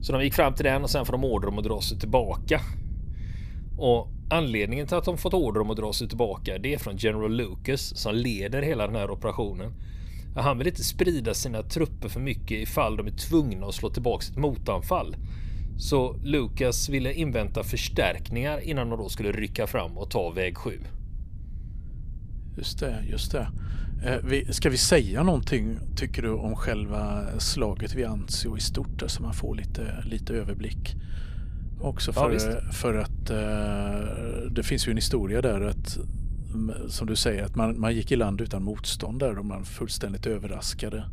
så de gick fram till den och sen får de ordra om att dra sig tillbaka. Och Anledningen till att de fått order om att dra sig tillbaka är från General Lucas som leder hela den här operationen. Att han vill inte sprida sina trupper för mycket ifall de är tvungna att slå tillbaka sitt motanfall. Så Lucas ville invänta förstärkningar innan de då skulle rycka fram och ta väg 7. Just det, just det. Ska vi säga någonting tycker du om själva slaget vid och i stort så man får lite, lite överblick? Också för, ja, för att det finns ju en historia där att, som du säger, att man, man gick i land utan motstånd där och man fullständigt överraskade